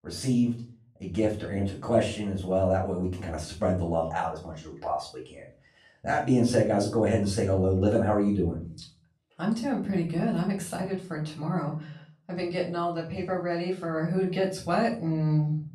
received a gift or answered a question as well. That way we can kind of spread the love out as much as we possibly can. That being said, guys,' let's go ahead and say hello, Livin, How are you doing? I'm doing pretty good. I'm excited for tomorrow i've been getting all the paper ready for who gets what and